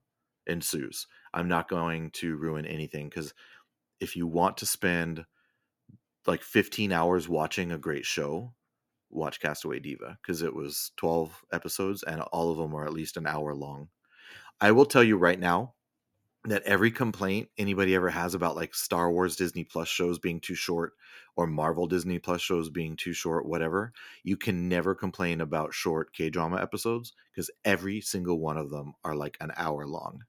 ensues. I'm not going to ruin anything because if you want to spend like 15 hours watching a great show, watch Castaway Diva because it was 12 episodes and all of them are at least an hour long. I will tell you right now that every complaint anybody ever has about like Star Wars Disney Plus shows being too short or Marvel Disney Plus shows being too short whatever, you can never complain about short K-drama episodes cuz every single one of them are like an hour long